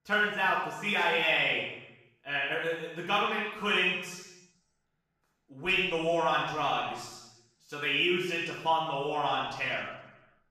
Turns out the CIA, uh, uh, the government couldn't win the war on drugs, so they used it to fund the war on terror.